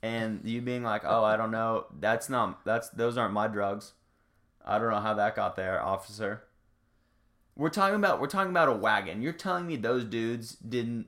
and you being like, "Oh, I don't know. That's not that's those aren't my drugs. I don't know how that got there, officer." We're talking about we're talking about a wagon. You're telling me those dudes didn't